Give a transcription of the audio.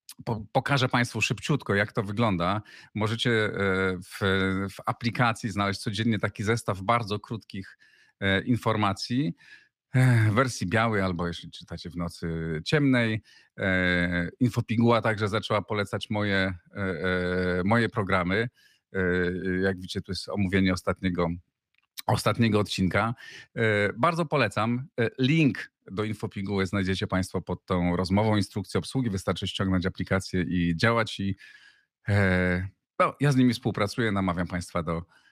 Pokażę Państwu szybciutko, jak to wygląda. Możecie w, w aplikacji znaleźć codziennie taki zestaw bardzo krótkich informacji w wersji białej, albo jeśli czytacie w nocy ciemnej. Infopiguła także zaczęła polecać moje, moje programy. Jak widzicie, to jest omówienie ostatniego, ostatniego odcinka. Bardzo polecam link do infopingu, znajdziecie Państwo pod tą rozmową instrukcję obsługi, wystarczy ściągnąć aplikację i działać. I, no, ja z nimi współpracuję, namawiam Państwa do,